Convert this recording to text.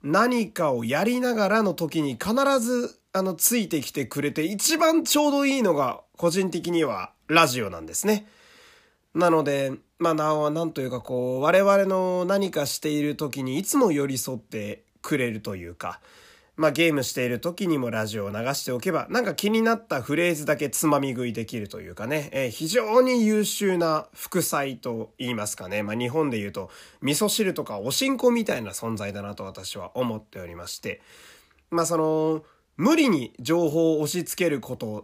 何かをやりながらの時に必ずあのついてきてくれて一番ちょうどいいのが個人的にはラジオなんですねなのでまあなおはなんというかこう我々の何かしている時にいつも寄り添ってくれるというか、まあ、ゲームしている時にもラジオを流しておけば、なんか気になったフレーズだけつまみ食いできるというかね、えー、非常に優秀な副菜と言いますかね、まあ、日本で言うと味噌汁とかおしんこみたいな存在だなと私は思っておりまして、まあその、無理に情報を押し付けること